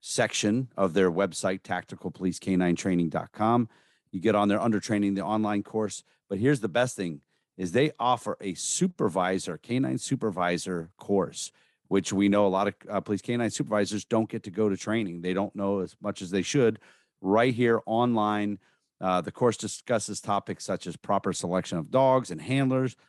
section of their website tactical police canine training.com you get on their under training the online course but here's the best thing is they offer a supervisor canine supervisor course which we know a lot of uh, police canine supervisors don't get to go to training they don't know as much as they should right here online uh, the course discusses topics such as proper selection of dogs and handlers,